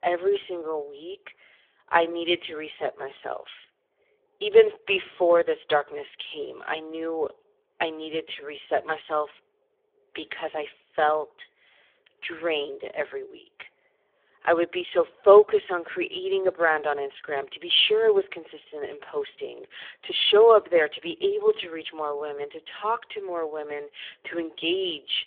every single week I needed to reset myself. Even before this darkness came, I knew I needed to reset myself because I felt drained every week. I would be so focused on creating a brand on Instagram to be sure it was consistent in posting to show up there, to be able to reach more women, to talk to more women to engage.